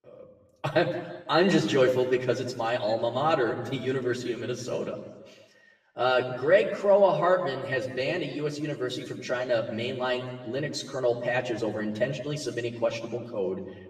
I'm, I'm just joyful because it's my alma mater the university of minnesota uh, greg Croa hartman has banned a us university from trying to mainline linux kernel patches over intentionally submitting questionable code